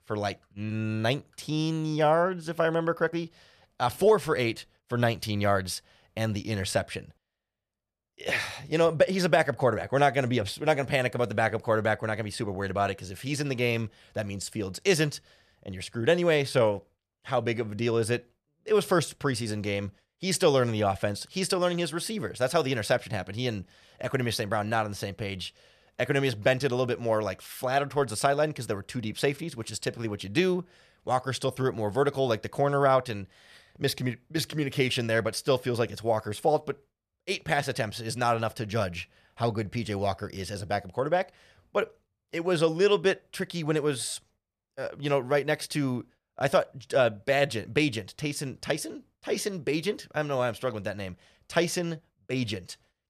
for like 19 yards, if i remember correctly. Uh, four for eight for 19 yards and the interception. you know, but he's a backup quarterback. we're not going to be, we're not going to panic about the backup quarterback. we're not going to be super worried about it because if he's in the game, that means fields isn't. And you're screwed anyway, so how big of a deal is it? It was first preseason game. He's still learning the offense. He's still learning his receivers. That's how the interception happened. He and Equinemius St. Brown, not on the same page. Equinemius bent it a little bit more like flatter towards the sideline because there were two deep safeties, which is typically what you do. Walker still threw it more vertical, like the corner route and miscommun- miscommunication there, but still feels like it's Walker's fault. But eight pass attempts is not enough to judge how good P.J. Walker is as a backup quarterback. But it was a little bit tricky when it was, uh, you know right next to i thought uh, bajent bajent tyson tyson Tyson bajent i don't know why i'm struggling with that name tyson bajent